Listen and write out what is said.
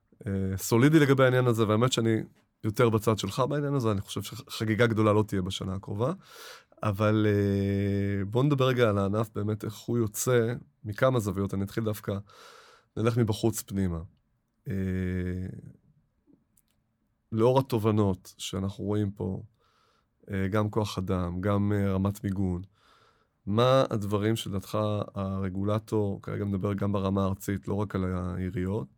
אה, סולידי לגבי העניין הזה, והאמת שאני יותר בצד שלך בעניין הזה, אני חושב שחגיגה גדולה לא תהיה בשנה הקרובה, אבל אה, בוא נדבר רגע על הענף, באמת איך הוא יוצא מכמה זוויות, אני אתחיל דווקא, נלך מבחוץ פנימה. אה, לאור התובנות שאנחנו רואים פה, גם כוח אדם, גם רמת מיגון, מה הדברים שלדעתך הרגולטור, כרגע מדבר גם ברמה הארצית, לא רק על העיריות,